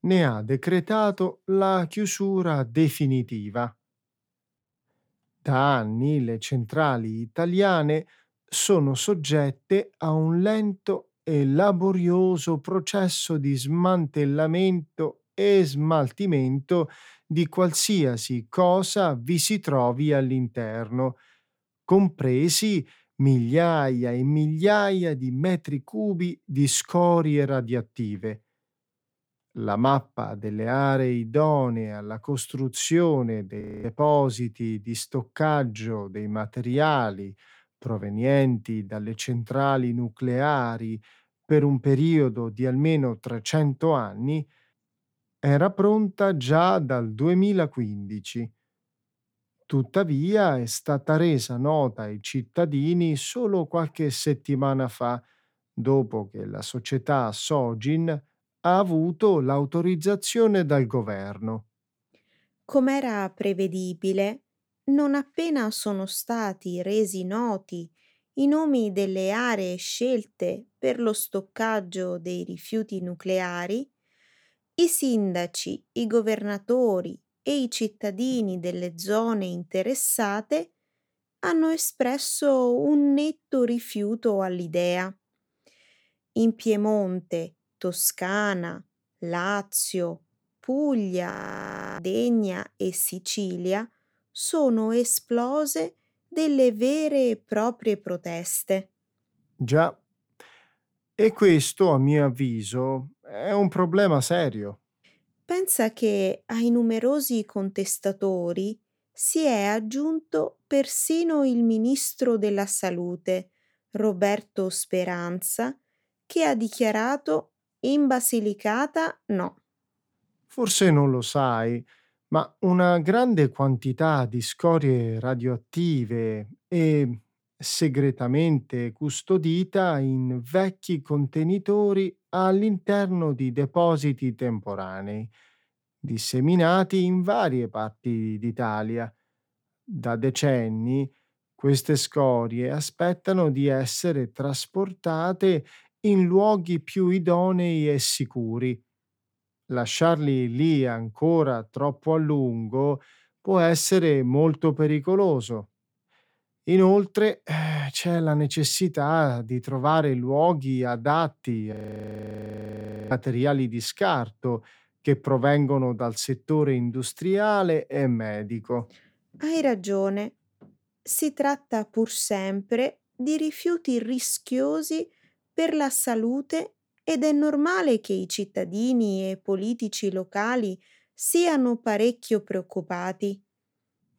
ne ha decretato la chiusura definitiva. Da anni le centrali italiane sono soggette a un lento e laborioso processo di smantellamento e smaltimento di qualsiasi cosa vi si trovi all'interno, compresi migliaia e migliaia di metri cubi di scorie radioattive. La mappa delle aree idonee alla costruzione dei depositi di stoccaggio dei materiali provenienti dalle centrali nucleari per un periodo di almeno 300 anni. Era pronta già dal 2015. Tuttavia è stata resa nota ai cittadini solo qualche settimana fa, dopo che la società Sogin ha avuto l'autorizzazione dal governo. Come era prevedibile, non appena sono stati resi noti i nomi delle aree scelte per lo stoccaggio dei rifiuti nucleari, i sindaci, i governatori e i cittadini delle zone interessate hanno espresso un netto rifiuto all'idea. In Piemonte, Toscana, Lazio, Puglia, Sardegna e Sicilia sono esplose delle vere e proprie proteste. Già, e questo a mio avviso. È un problema serio. Pensa che ai numerosi contestatori si è aggiunto persino il ministro della salute Roberto Speranza che ha dichiarato in basilicata no. Forse non lo sai, ma una grande quantità di scorie radioattive e segretamente custodita in vecchi contenitori all'interno di depositi temporanei, disseminati in varie parti d'Italia. Da decenni queste scorie aspettano di essere trasportate in luoghi più idonei e sicuri. Lasciarli lì ancora troppo a lungo può essere molto pericoloso. Inoltre eh, c'è la necessità di trovare luoghi adatti materiali di scarto che provengono dal settore industriale e medico. Hai ragione. Si tratta pur sempre di rifiuti rischiosi per la salute ed è normale che i cittadini e i politici locali siano parecchio preoccupati.